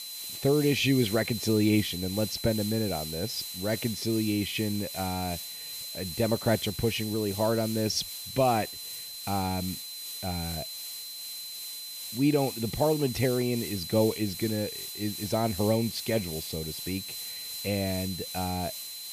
third issue is reconciliation. And let's spend a minute on this reconciliation. Uh, uh Democrats are pushing really hard on this, but, um, uh, we don't. The parliamentarian is go is gonna is, is on her own schedule, so to speak, and